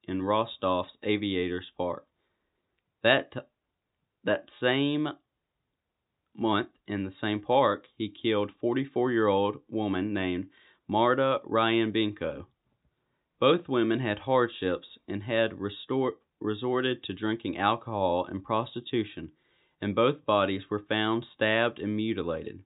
in Rostov's Aviators Park. That that same month, in the same park, he killed forty four year old woman named Marta ryanbenko Both women had hardships and had restored. Resorted to drinking alcohol and prostitution, and both bodies were found stabbed and mutilated.